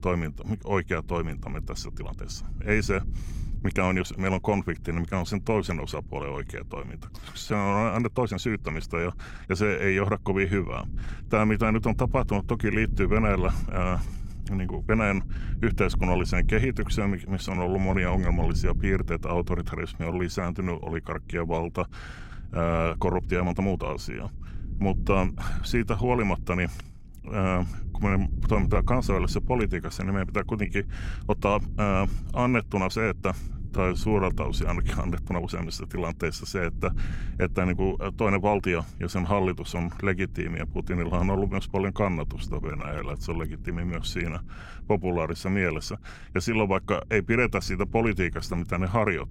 toiminta, oikea toimintamme tässä tilanteessa. Ei se, mikä on, jos meillä on konflikti, niin mikä on sen toisen osapuolen oikea toiminta. Koska se on aina toisen syyttämistä, ja, ja se ei johda kovin hyvää. Tämä, mitä nyt on tapahtunut, toki liittyy Venäjällä ää, niin kuin Venäjän yhteiskunnalliseen kehitykseen, missä on ollut monia ongelmallisia piirteitä, autoritarismi on lisääntynyt, olikarkkien valta, korruptia ja monta muuta asiaa. Mutta siitä huolimatta, niin kun me toimitaan kansainvälisessä politiikassa, niin meidän pitää kuitenkin ottaa annettuna se, että tai suurelta osin ainakin annettuna useimmissa tilanteissa se, että, että niin toinen valtio ja sen hallitus on legitiimi. Ja Putinilla on ollut myös paljon kannatusta Venäjällä, että se on legitiimi myös siinä populaarissa mielessä. Ja silloin vaikka ei pidetä siitä politiikasta, mitä ne